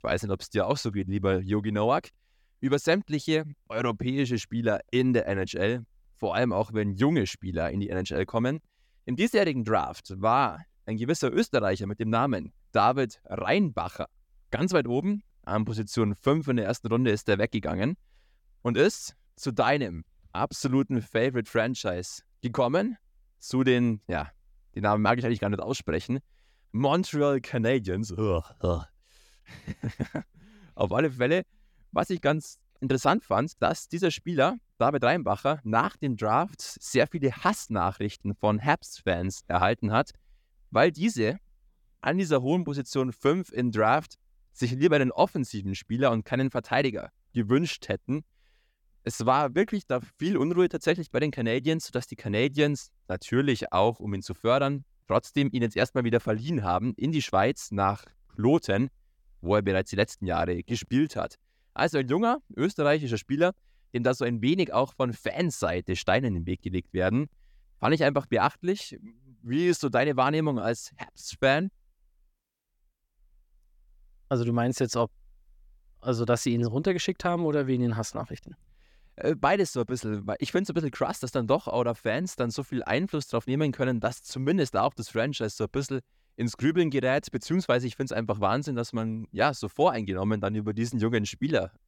weiß nicht, ob es dir auch so geht, lieber Yogi Nowak, über sämtliche europäische Spieler in der NHL. Vor allem auch, wenn junge Spieler in die NHL kommen. Im diesjährigen Draft war. Ein gewisser Österreicher mit dem Namen David Reinbacher. Ganz weit oben, an Position 5 in der ersten Runde ist er weggegangen und ist zu deinem absoluten Favorite Franchise gekommen. Zu den, ja, den Namen mag ich eigentlich gar nicht aussprechen. Montreal Canadiens. Auf alle Fälle, was ich ganz interessant fand, dass dieser Spieler, David Reinbacher, nach den Drafts sehr viele Hassnachrichten von Fans erhalten hat. Weil diese an dieser hohen Position 5 in Draft sich lieber einen offensiven Spieler und keinen Verteidiger gewünscht hätten. Es war wirklich da viel Unruhe tatsächlich bei den Canadiens, sodass die Canadiens natürlich auch, um ihn zu fördern, trotzdem ihn jetzt erstmal wieder verliehen haben in die Schweiz nach Lothen, wo er bereits die letzten Jahre gespielt hat. Also ein junger österreichischer Spieler, dem da so ein wenig auch von Fanseite Steine in den Weg gelegt werden, fand ich einfach beachtlich. Wie ist so deine Wahrnehmung als span Also, du meinst jetzt, ob also, dass sie ihn runtergeschickt haben oder wegen den Hassnachrichten? Beides so ein bisschen. Ich finde es ein bisschen krass, dass dann doch auch da Fans dann so viel Einfluss darauf nehmen können, dass zumindest auch das Franchise so ein bisschen ins Grübeln gerät. Beziehungsweise, ich finde es einfach Wahnsinn, dass man ja so voreingenommen dann über diesen jungen Spieler